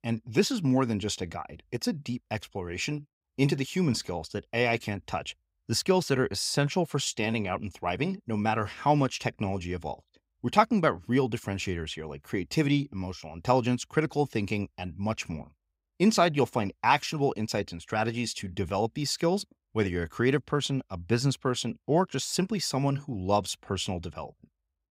And this is more than just a guide, it's a deep exploration into the human skills that AI can't touch. The skills that are essential for standing out and thriving, no matter how much technology evolved. We're talking about real differentiators here, like creativity, emotional intelligence, critical thinking, and much more. Inside, you'll find actionable insights and strategies to develop these skills, whether you're a creative person, a business person, or just simply someone who loves personal development.